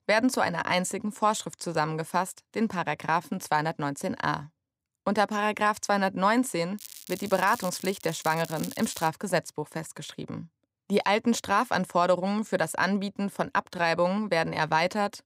werden zu einer einzigen Vorschrift zusammengefasst, den Paragrafen 219a. Unter Paragraf 219 wird die Beratungspflicht der Schwangeren im Strafgesetzbuch festgeschrieben. Die alten Strafanforderungen für das Anbieten von Abtreibungen werden erweitert